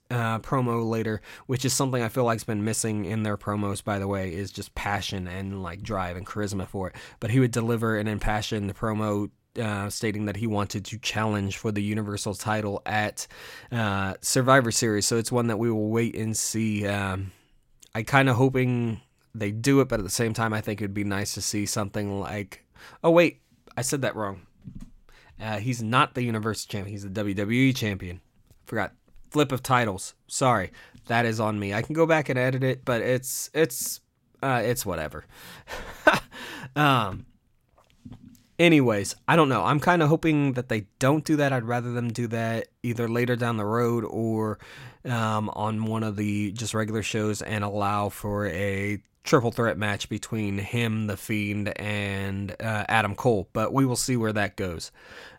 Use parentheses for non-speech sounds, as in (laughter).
promo later which is something i feel like has been missing in their promos by the way is just passion and like drive and charisma for it but he would deliver an impassioned promo uh, stating that he wanted to challenge for the universal title at uh, survivor series so it's one that we will wait and see um, i kind of hoping they do it but at the same time i think it would be nice to see something like oh wait i said that wrong uh, he's not the Universal Champion. He's the WWE Champion. Forgot flip of titles. Sorry, that is on me. I can go back and edit it, but it's it's uh, it's whatever. (laughs) um. Anyways, I don't know. I'm kind of hoping that they don't do that. I'd rather them do that either later down the road or um, on one of the just regular shows and allow for a. Triple threat match between him, the fiend, and uh, Adam Cole, but we will see where that goes.